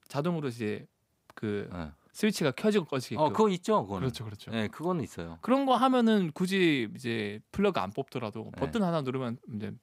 자동으로 이제 그, 네. 스위치가 켜지고 꺼지기 때 어, 그거 있죠? 그거 그렇죠, 그렇죠. 예, 네, 그거는 있어요. 그런 거 하면은 굳이 이제 플러그 안 뽑더라도 네. 버튼 하나 누르면 이제